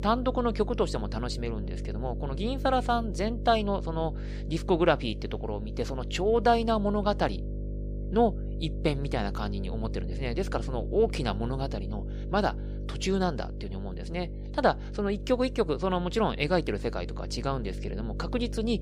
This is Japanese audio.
単独の曲としても楽しめるんですけども、この銀皿さん全体のその、ディスコグラフィーってところを見て、その、壮大な物語の一編みたいな感じに思ってるんですね。ですから、その大きな物語の、まだ、途中なんだっていうふうに思うんですね。ただ、その一曲一曲、その、もちろん描いてる世界とか違うんですけれども、確実に